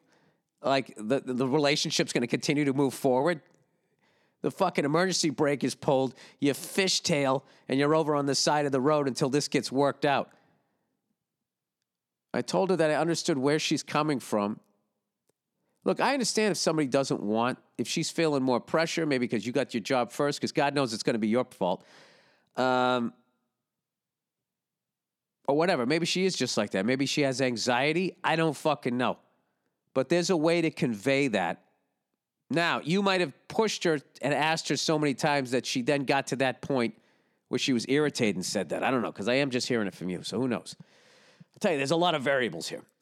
Like the, the relationship's going to continue to move forward. The fucking emergency brake is pulled, you fishtail, and you're over on the side of the road until this gets worked out. I told her that I understood where she's coming from. Look, I understand if somebody doesn't want, if she's feeling more pressure, maybe because you got your job first, because God knows it's going to be your fault. Um, or whatever. Maybe she is just like that. Maybe she has anxiety. I don't fucking know. But there's a way to convey that. Now, you might have pushed her and asked her so many times that she then got to that point where she was irritated and said that, I don't know, because I am just hearing it from you, so who knows? I'll tell you, there's a lot of variables here.